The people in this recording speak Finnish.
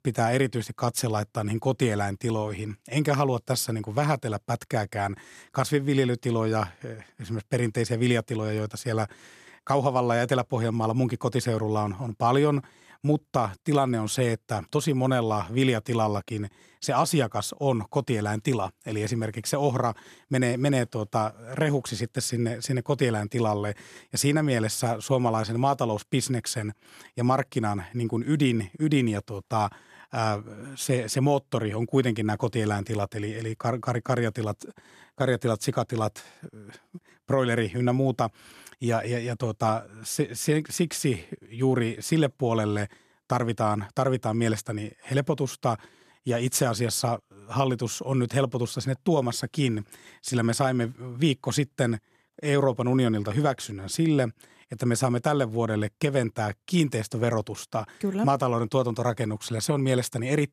pitää erityisesti laittaa niihin kotieläintiloihin. Enkä halua tässä niin kuin vähätellä pätkääkään kasvinviljelytiloja esimerkiksi perinteisiä viljatiloja joita siellä Kauhavalla ja Etelä-Pohjanmaalla, munkin kotiseudulla on, on paljon, mutta tilanne on se, että tosi monella viljatilallakin se asiakas on tila, Eli esimerkiksi se ohra menee, menee tuota, rehuksi sitten sinne, sinne kotieläintilalle ja siinä mielessä suomalaisen maatalousbisneksen ja markkinan niin kuin ydin, ydin ja tuota, ää, se, se moottori on kuitenkin nämä kotieläintilat, eli, eli kar, kar, karjatilat, karjatilat, sikatilat, proileri ynnä muuta. Ja, ja, ja tuota, siksi juuri sille puolelle tarvitaan, tarvitaan mielestäni helpotusta ja itse asiassa hallitus on nyt helpotusta sinne tuomassakin, sillä me saimme viikko sitten Euroopan unionilta hyväksynnän sille, että me saamme tälle vuodelle keventää kiinteistöverotusta Kyllä. maatalouden tuotantorakennuksille. Se on mielestäni